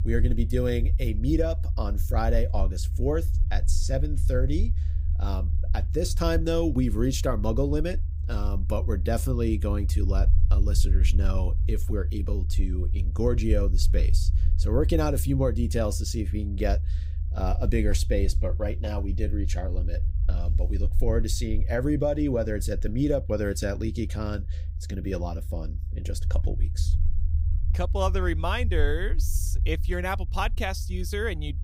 we are going to be doing a meetup on Friday, August fourth at seven thirty um, at this time though we've reached our muggle limit um, but we're definitely going to let. Uh, listeners know if we're able to engorgio the space. So we're working out a few more details to see if we can get uh, a bigger space. But right now we did reach our limit. Uh, but we look forward to seeing everybody, whether it's at the meetup, whether it's at LeakyCon. It's going to be a lot of fun in just a couple weeks. Couple other reminders: if you're an Apple podcast user and you'd